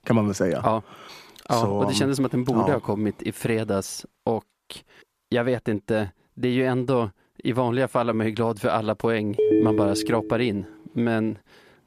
Kan man väl säga. Ja, ja så, och det um, kändes som att den borde ja. ha kommit i fredags. Och jag vet inte, det är ju ändå i vanliga fall om man är glad för alla poäng man bara skrapar in. Men